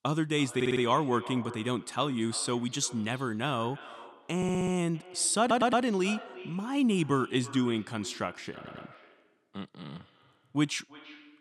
other days they are working, but they don't tell you, so we just never know. And suddenly my neighbor is doing construction Mm-mm. which